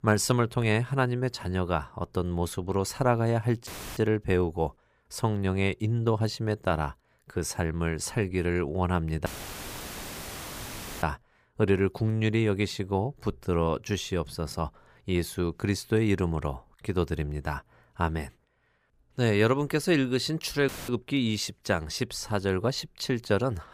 말씀을 통해 하나님의 자녀가 어떤 모습으로 살아가야 할지를 배우고 성령의 인도하심에 따라 그 삶을 살기를 원합니다. 의리를 국률이 여기시고 붙들어 주시옵소서 예수 그리스도의 이름으로 기도드립니다. 아멘. 네 여러분께서 읽으신 출애굽기 20장 14절과 17절은